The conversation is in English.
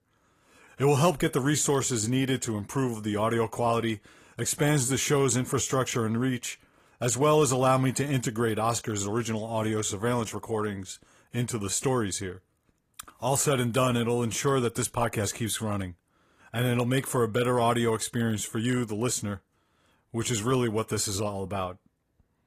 it will help get the resources needed to improve the audio quality expands the show's infrastructure and reach as well as allow me to integrate oscar's original audio surveillance recordings into the stories here all said and done it'll ensure that this podcast keeps running and it'll make for a better audio experience for you the listener which is really what this is all about